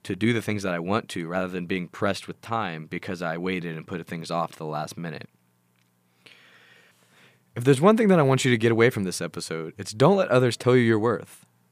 To do the things that I want to rather than being pressed with time because I waited and put things off to the last minute. If there's one thing that I want you to get away from this episode, it's don't let others tell you your worth.